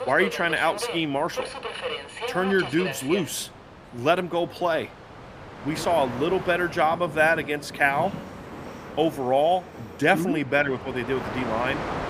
Why are you trying to out scheme Marshall? Turn your dudes loose, let them go play. We yep. saw a little better job of that against Cal. Overall, definitely mm-hmm. better with what they did with the D line.